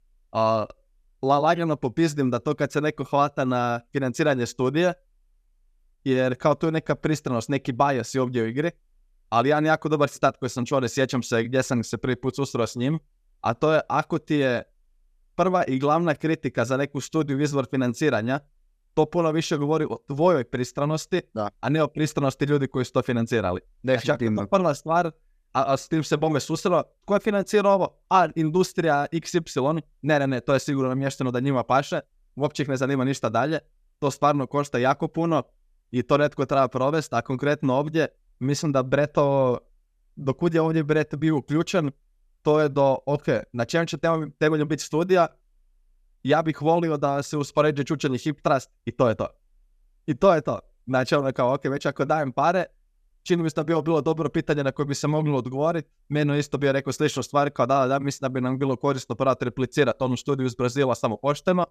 Uh, lagano popizdim da to kad se neko hvata na financiranje studije, jer kao tu je neka pristranost, neki bias i ovdje u igri, ali jedan jako dobar citat koji sam čuo, ne sjećam se gdje sam se prvi put susreo s njim, a to je ako ti je prva i glavna kritika za neku studiju izvor financiranja, to puno više govori o tvojoj pristranosti, da. a ne o pristranosti ljudi koji su to financirali. Znači, prva stvar, a, a, s tim se bombe susrela, tko je financirao ovo? A, industrija XY, ne, ne, ne, to je sigurno namješteno da njima paše, uopće ih ne zanima ništa dalje, to stvarno košta jako puno i to netko treba provesti, a konkretno ovdje, mislim da breto, dokud je ovdje bret bio uključen, to je do, ok, na čem će temeljom biti studija, ja bih volio da se uspoređe čučeni hip trust i to je to. I to je to. Znači ono je kao, ok, već ako dajem pare, čini mi se da bi bilo dobro pitanje na koje bi se moglo odgovoriti. Meno isto bio rekao slično stvar kao da, da, mislim da mislina, bi nam bilo korisno prvati replicirati onu studiju iz Brazila samo pošteno.